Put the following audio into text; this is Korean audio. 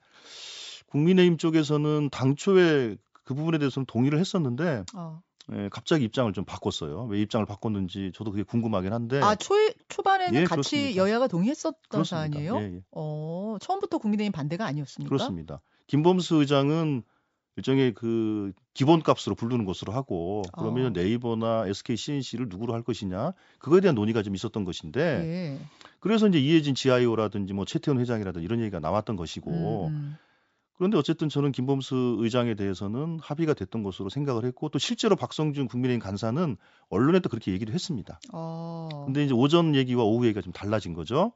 국민의힘 쪽에서는 당초에 그 부분에 대해서는 동의를 했었는데 어. 예, 갑자기 입장을 좀 바꿨어요. 왜 입장을 바꿨는지 저도 그게 궁금하긴 한데. 아, 초 초반에는 예, 같이 그렇습니다. 여야가 동의했었던 그렇습니까? 사안이에요? 예, 예. 어, 처음부터 국민의힘 반대가 아니었습니다. 그렇습니다. 김범수 의장은 일종의 그 기본 값으로 부르는 것으로 하고 그러면 어. 네이버나 SKCNC를 누구로 할 것이냐 그거에 대한 논의가 좀 있었던 것인데. 예. 그래서 이제 이해진 GIO라든지 뭐 최태원 회장이라든지 이런 얘기가 나왔던 것이고. 음. 그런데 어쨌든 저는 김범수 의장에 대해서는 합의가 됐던 것으로 생각을 했고 또 실제로 박성준 국민의힘 간사는 언론에도 그렇게 얘기를 했습니다. 그런데 어. 이제 오전 얘기와 오후 얘기가 좀 달라진 거죠.